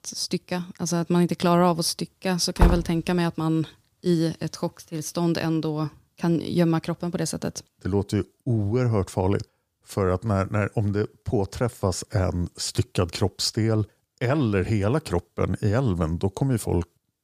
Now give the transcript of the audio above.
stycka. Alltså att man inte klarar av att stycka så kan jag väl tänka mig att man i ett chocktillstånd ändå kan gömma kroppen på det sättet. Det låter ju oerhört farligt. För att när, när, om det påträffas en styckad kroppsdel eller hela kroppen i älven då kommer ju folk